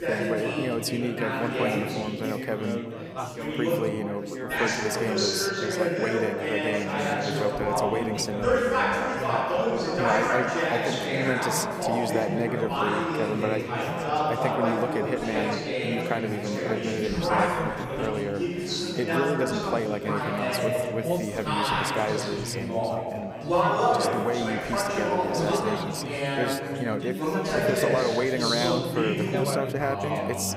thing, but it, you know it's unique. At one point in the forums, I know Kevin briefly, you know, re- referred to this game as as like waiting the game, and I, I joked that it's a waiting simulator. And uh, you know, I, I, I think you meant to to use that negatively, Kevin. But I I think when you look at Hitman, and you've kind of even admitted it yourself, I think earlier, it really doesn't play like anything else with, with the heavy use of disguises and and just the way you piece together the assassinations. There's you know if if there's a lot of waiting around for the cool stuff to happen, it's,